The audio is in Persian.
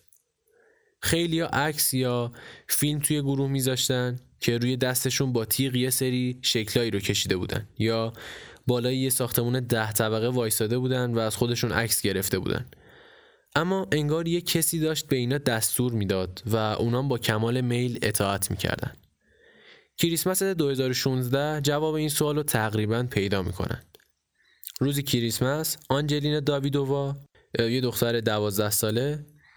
خیلی عکس یا فیلم توی گروه میذاشتن که روی دستشون با تیغ یه سری شکلهایی رو کشیده بودن یا بالای یه ساختمون ده طبقه وایساده بودن و از خودشون عکس گرفته بودن اما انگار یه کسی داشت به اینا دستور میداد و اونام با کمال میل اطاعت میکردن کریسمس 2016 جواب این سوال رو تقریبا پیدا میکنند. روزی کریسمس آنجلینا داویدووا یه دختر دوازده ساله